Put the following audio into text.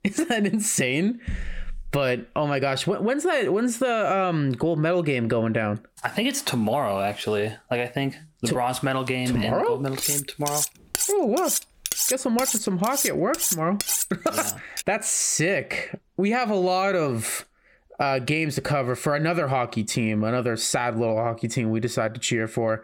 is not that insane but oh my gosh, when's that? When's the um, gold medal game going down? I think it's tomorrow, actually. Like I think the T- bronze medal game tomorrow? and gold medal game tomorrow. Oh, guess I'm watching some hockey at work tomorrow. Yeah. that's sick. We have a lot of uh, games to cover for another hockey team, another sad little hockey team we decide to cheer for.